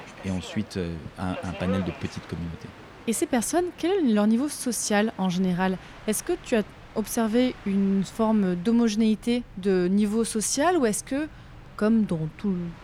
et ensuite un, un panel de petites communautés. Et ces personnes, quel est leur niveau social en général Est-ce que tu as observé une forme d'homogénéité de niveau social, ou est-ce que, comme dans toutes